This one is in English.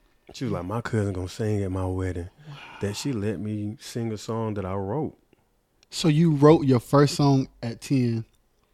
she was like, my cousin gonna sing at my wedding wow. that she let me sing a song that I wrote. So you wrote your first song at ten,